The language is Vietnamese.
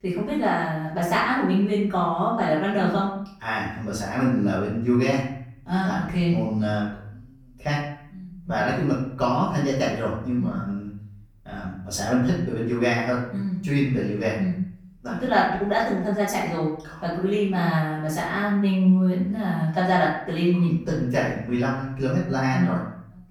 không biết là bà xã của Minh Nguyên có phải là runner không? À, không, bà xã mình là bên yoga à là, ok còn uh, khác ừ. và nói chung là có tham gia chạy rồi nhưng mà bà ừ. xã bên thích về bên yoga hơn. Ừ. Chuyên về yoga. Ừ. tức là cũng đã từng tham gia chạy rồi có. và cự ly mà bà xã mình tham gia là cự ly mình cũng từng chạy 15 km LAN. Rồi Nói ừ.